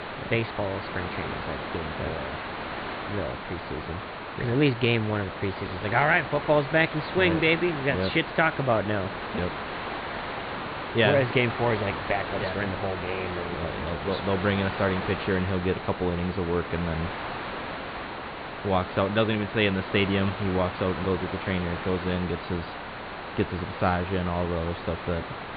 baseball spring training is like game yeah. four of the preseason because yeah. at least game one of the preseason is like all right football's back in swing right. baby we got yep. shit to talk about now yep yeah whereas game four is like backups for yeah. in the whole game nobody yeah. fucking cares they'll, they'll bring in a starting pitcher and he'll get a couple innings of work and then walks out doesn't even stay in the stadium he walks out and goes with the trainers goes in gets his gets his massage and all the other stuff that